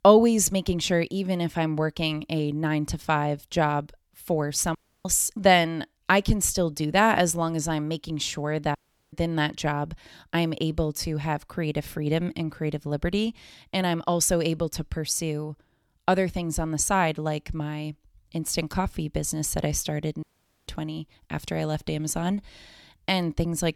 Always making sure, even if I'm working a nine to five job for someone else, then I can still do that as long as I'm making sure that within that job, I'm able to have creative freedom and creative liberty. And I'm also able to pursue other things on the side, like my instant coffee business that I started in 2020 after I left Amazon and things